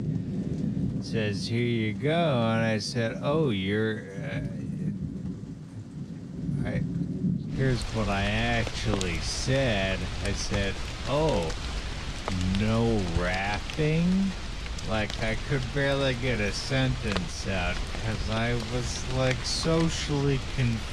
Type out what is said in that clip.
says, "Here you go." And I said, "Oh, you're uh, I Here's what I actually said. I said, "Oh, no wrapping!" Like I could barely get a sentence out because I was like socially